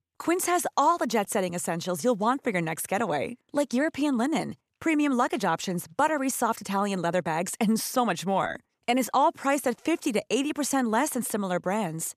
Quince has all the jet-setting essentials you'll want for your next getaway, like European linen, premium luggage options, buttery soft Italian leather bags, and so much more. And it's all priced at 50 to 80% less than similar brands.